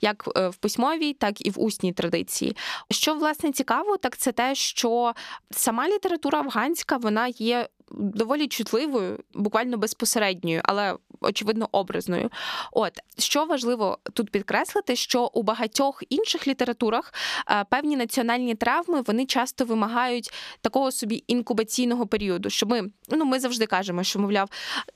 як в письмовій, так і в устній традиції. Що власне цікаво, так це те, що сама література афганська вона є доволі чутливою, буквально безпосередньою, але. Очевидно, образною. От що важливо тут підкреслити, що у багатьох інших літературах певні національні травми вони часто вимагають такого собі інкубаційного періоду, що ми ну ми завжди кажемо, що мовляв,